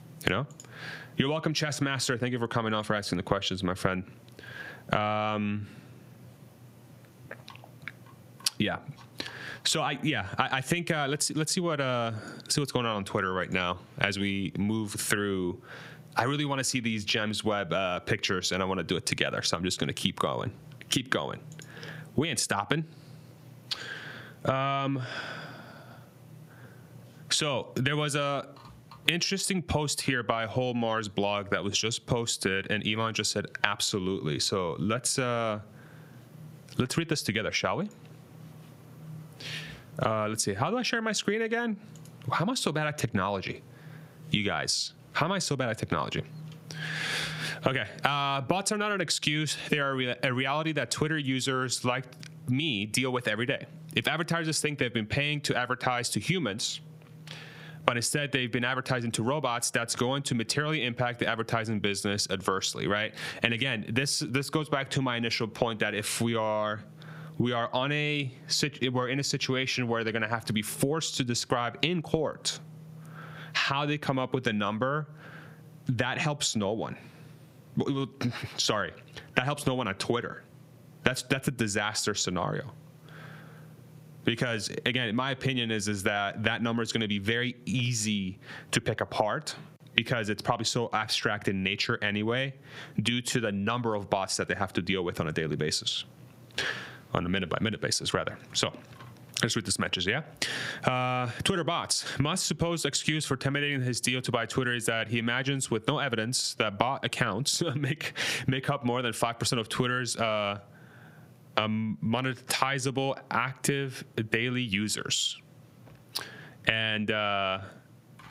You know. You're welcome chess master thank you for coming on for asking the questions my friend um, yeah so I yeah I, I think uh, let's see let's see what uh, see what's going on on Twitter right now as we move through I really want to see these gems web uh, pictures and I want to do it together so I'm just gonna keep going keep going we ain't stopping um, so there was a interesting post here by whole Mars blog that was just posted and Elon just said absolutely so let's uh let's read this together shall we uh, let's see how do I share my screen again how am I so bad at technology you guys how am I so bad at technology okay uh, bots are not an excuse they are a, re- a reality that Twitter users like me deal with every day if advertisers think they've been paying to advertise to humans, but instead they've been advertising to robots that's going to materially impact the advertising business adversely, right? And again, this this goes back to my initial point that if we are we are on a we're in a situation where they're gonna have to be forced to describe in court how they come up with a number, that helps no one. Sorry, that helps no one on Twitter. That's that's a disaster scenario. Because again, my opinion is is that, that number is gonna be very easy to pick apart because it's probably so abstract in nature anyway, due to the number of bots that they have to deal with on a daily basis. On a minute by minute basis, rather. So let's read this matches, yeah? Uh, Twitter bots. Musk's supposed excuse for terminating his deal to buy Twitter is that he imagines with no evidence that bot accounts make make up more than five percent of Twitter's uh, um, monetizable active daily users and uh,